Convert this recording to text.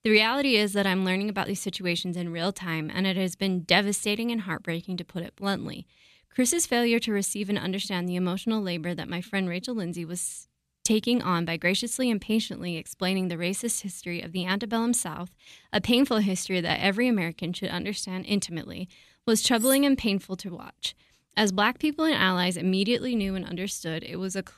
The reality is that I'm learning about these situations in real time, and it has been devastating and heartbreaking, to put it bluntly. Chris's failure to receive and understand the emotional labor that my friend Rachel Lindsay was. Taking on by graciously and patiently explaining the racist history of the antebellum South, a painful history that every American should understand intimately, was troubling and painful to watch. As black people and allies immediately knew and understood, it was a